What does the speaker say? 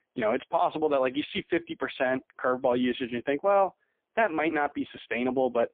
you know, it's possible that like you see 50% curveball usage and you think, well, that might not be sustainable, but